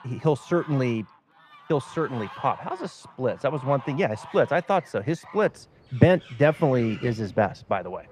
he, he'll certainly he'll certainly pop. How's his splits? That was one thing. Yeah, his splits. I thought so. His splits bent definitely is his best. By the way,